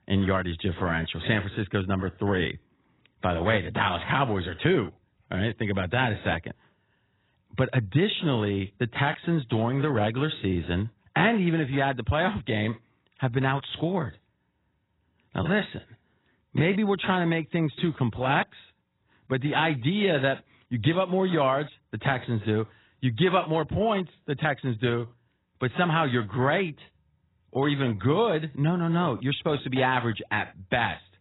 in yardage differential, San Francisco's number three. By the way, the Dallas Cowboys are two. All right, think about that a second. But additionally, the Texans during the regular season, and even if you add the playoff game, have been outscored. Now, listen. Maybe we're trying to make things too complex, but the idea that you give up more yards, the Texans do, you give up more points, the Texans do, but somehow you're great or even good. No, no, no. You're supposed to be average at best.